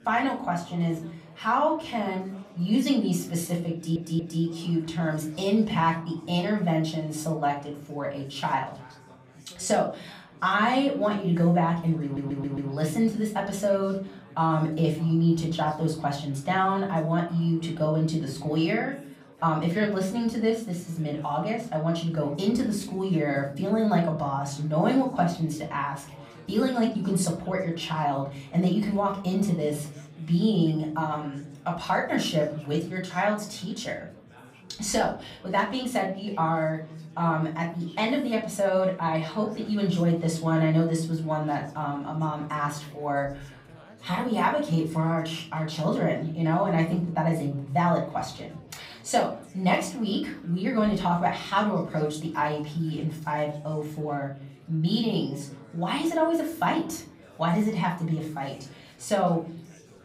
final question is How can using these specific D cubed terms impact the intervention selected for a child? So I want you to go back and re listen to this episode. Um, if you need to jot those questions down, I want you to go into the school year. Um, if you're listening to this, this is mid August. I want you to go into the school year feeling like a boss, knowing what questions to ask, feeling like you can support your child, and that you can walk into this being um, a partnership with your child's teacher. So, with that being said, we are um, at the end of the episode. I hope that you enjoyed this one. I know this was one that um, a mom asked for. How do we advocate for our our children? You know, and I think that that is a valid question. So next week we are going to talk about how to approach the IEP and 504 meetings. Why is it always a fight? Why does it have to be a fight? So.